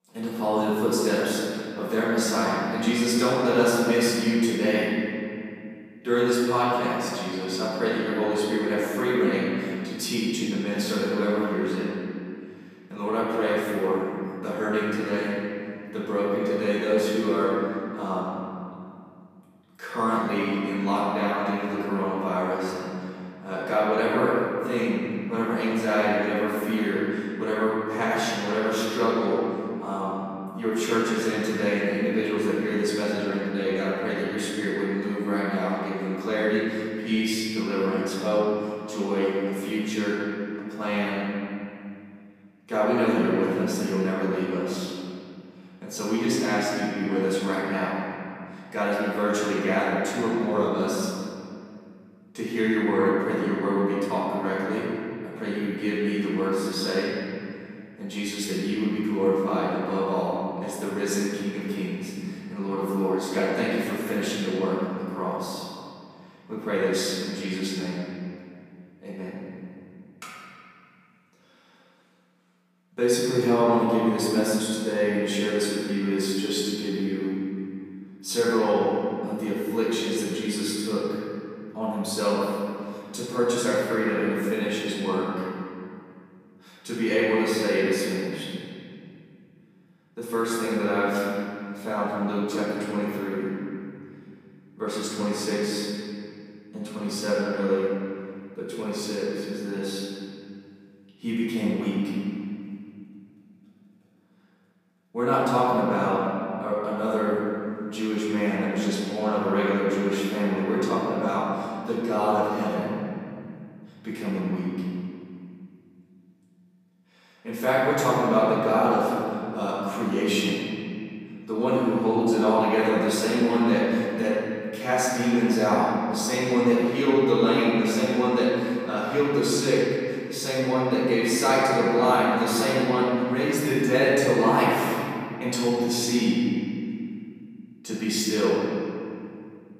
and to follow the footsteps of their Messiah. And Jesus, don't let us miss you today. During this podcast, Jesus, I pray that your Holy Spirit would have free reign to teach and to minister to whoever hears it. And Lord, I pray for. The hurting today, the broken today, those who are um, currently in lockdown due to the coronavirus. And uh, God, whatever thing, whatever anxiety, whatever fear, whatever passion, whatever struggle um, your church is in today, and the individuals that hear this message are in today, God, I pray that your spirit would move right now and give them clarity, peace, deliverance, hope, joy, a future, a plan. God, we know that you're with us, that you'll never leave us. And so we just ask you to be with us right now. God, as we virtually gather two or more of us to hear your word, I pray that your word would be taught correctly. I pray you would give me the words to say. And Jesus, that you would be glorified above all as the risen King of Kings and Lord of Lords. God, thank you for finishing the work on the cross. We pray this in Jesus' name. Amen. Basically, how I want to give you this message today and to share this with you is just to give you several of the afflictions that Jesus took on himself to purchase our freedom and to finish his work, to be able to say it is finished. The first thing that I've found from Luke chapter 23, verses 26 and 27, really, but 26 is this He became weak. We're not talking about another Jewish man that was just born of a regular Jewish family. We're talking about the God of heaven becoming weak. In fact, we're talking about the God of uh, creation, the one who holds it all together, the same one that, that cast demons out, the same one that healed the lame, the same one that uh, healed the sick, the same one that gave sight to the blind, the same one raised the dead to life. And told the to sea to be still